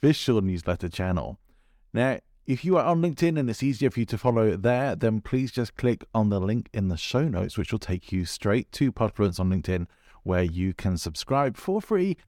newsletter channel. Now, if you are on LinkedIn and it's easier for you to follow there, then please just click on the link in the show notes, which will take you straight to Podfluence on LinkedIn, where you can subscribe for free